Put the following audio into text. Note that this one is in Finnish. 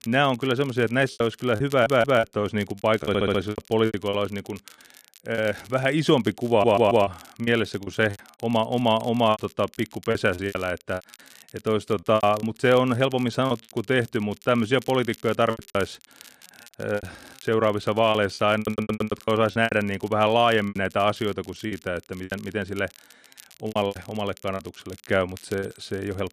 Nämä on kyllä semmoisia, että näissä olisi kyllä hyvä, että olisi niin kuin paikallisilla poliitikoilla niin vähän isompi kuva mielessä, kuin se oma, oma, oma tota, pikku pesä siellä. Että, että olisi, tota, mutta se on helpommin sanottu kuin tehty, mutta tämmöisiä poliitikkoja tarvittaisiin seuraavissa vaaleissa aina, jotka osaisivat nähdä niin kuin vähän laajemmin näitä asioita kuin siitä, että miten, miten sille omalle, omalle kannatukselle käy, mutta se, se ei ole